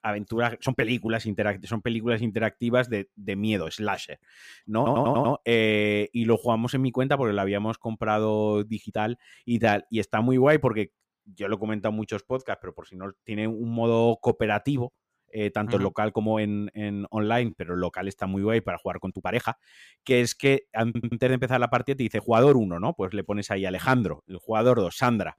aventuras son películas son películas interactivas de, de miedo slasher no eh, y lo jugamos en mi cuenta porque lo habíamos comprado digital y tal y está muy guay porque yo lo he comentado en muchos podcasts pero por si no tiene un modo cooperativo eh, tanto uh-huh. local como en, en online, pero local está muy guay para jugar con tu pareja, que es que antes de empezar la partida te dice jugador 1, ¿no? Pues le pones ahí Alejandro, el jugador 2, Sandra,